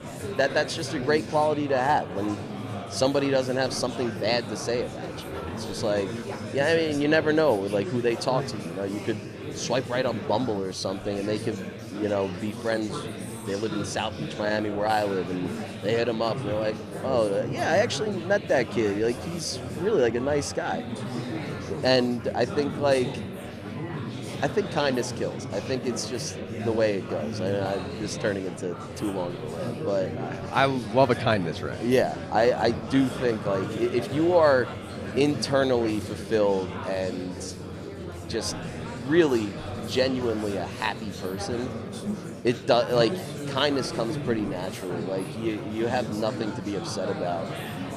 that that's just a great quality to have when somebody doesn't have something bad to say about you and it's just like yeah i mean you never know like who they talk to you know you could Swipe right on Bumble or something, and they could, you know, be friends. They live in South Beach, Miami, where I live, and they hit him up, and they're like, "Oh, they're like, yeah, I actually met that kid. Like, he's really like a nice guy." And I think, like, I think kindness kills. I think it's just the way it goes. I this turning into too long of a rant, but I, I love a kindness rant. Yeah, I, I do think like if you are internally fulfilled and just really genuinely a happy person it does like kindness comes pretty naturally like you you have nothing to be upset about